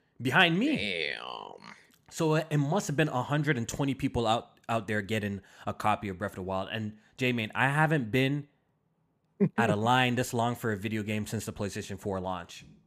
behind me. Damn! So it must have been a hundred and twenty people out out there getting a copy of Breath of the Wild. And Jamie, I haven't been at a line this long for a video game since the PlayStation Four launch.